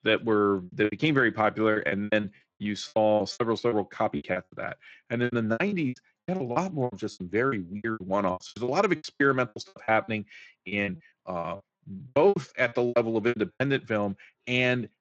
that were that became very popular, and then you saw several several copycats of that. And in the nineties, you had a lot more of just some very weird one-offs. There's a lot of experimental stuff happening in uh, both at the level of independent film and